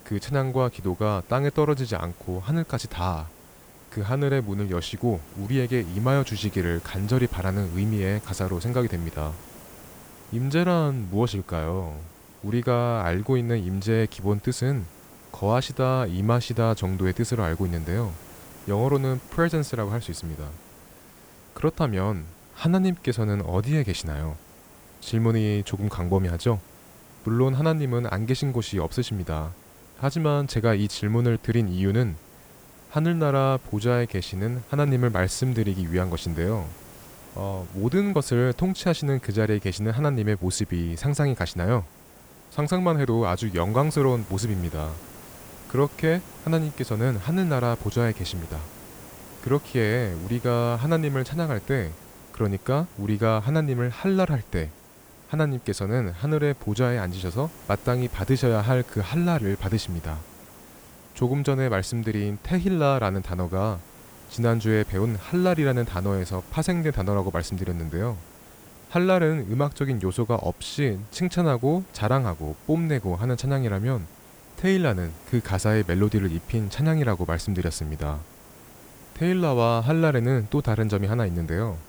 그 찬양과 기도가 땅에 떨어지지 않고 하늘까지 다그 하늘의 문을 여시고 우리에게 임하여 주시기를 간절히 바라는 의미의 가사로 생각이 됩니다. 임재란 무엇일까요? 우리가 알고 있는 임재의 기본 뜻은 거하시다, 임하시다 정도의 뜻으로 알고 있는데요. 영어로는 presence라고 할수 있습니다. 그렇다면 하나님께서는 어디에 계시나요? 질문이 조금 광범위하죠? 물론 하나님은 안 계신 곳이 없으십니다. 하지만 제가 이 질문을 드린 이유는 하늘나라 보좌에 계시는 하나님을 말씀드리기 위한 것인데요. 어, 모든 것을 통치하시는 그 자리에 계시는 하나님의 모습이 상상이 가시나요? 상상만 해도 아주 영광스러운 모습입니다. 그렇게 하나님께서는 하늘나라 보좌에 계십니다. 그렇기에 우리가 하나님을 찬양할 때 그러니까 우리가 하나님을 한랄할 때 하나님께서는 하늘의 보좌에 앉으셔서 마땅히 받으셔야 할그할라를 받으십니다. 조금 전에 말씀드린 테힐라라는 단어가 지난주에 배운 할랄이라는 단어에서 파생된 단어라고 말씀드렸는데요. 할랄은 음악적인 요소가 없이 칭찬하고 자랑하고 뽐내고 하는 찬양이라면 테일라는 그 가사의 멜로디를 입힌 찬양이라고 말씀드렸습니다. 테일라와 할랄에는 또 다른 점이 하나 있는데요.